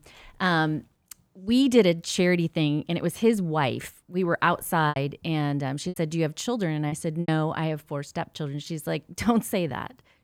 Um, we did a charity thing, and it was his wife. We were outside, and um, she said, "Do you have children?" And I said, "No, I have four stepchildren." She's like, "Don't say that."